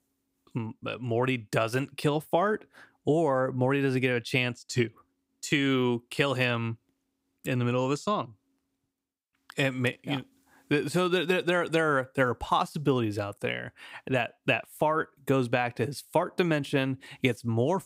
uh, M- Morty doesn't kill Fart or Morty doesn't get a chance to to kill him in the middle of a song. It may. Yeah. You know, so there, there, there, there, are, there, are possibilities out there that, that fart goes back to his fart dimension, he gets more